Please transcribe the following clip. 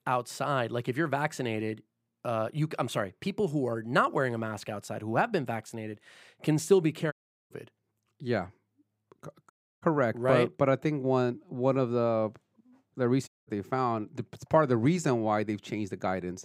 outside. Like if you're vaccinated, uh, you, I'm sorry, people who are not wearing a mask outside who have been vaccinated can still be carrying COVID. Yeah, cor- correct. Right, but, but I think one one of the the research that they found it's part of the reason why they've changed the